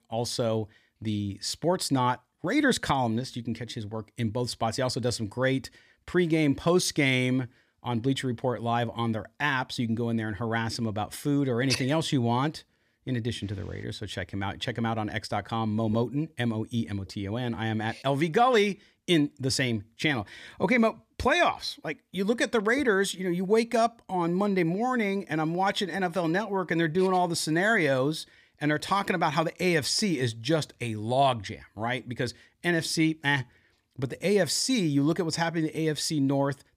Also the sports not Raiders columnist. You can catch his work in both spots. He also does some great pregame, postgame. On Bleacher Report Live on their app, so you can go in there and harass them about food or anything else you want, in addition to the Raiders. So check him out. Check them out on X.com, Mo Moe Moton, M O E M O T O N. I am at L V Gully in the same channel. Okay, but playoffs. Like you look at the Raiders, you know, you wake up on Monday morning and I'm watching NFL Network and they're doing all the scenarios and they're talking about how the AFC is just a logjam, right? Because NFC, eh. But the AFC, you look at what's happening in the AFC North,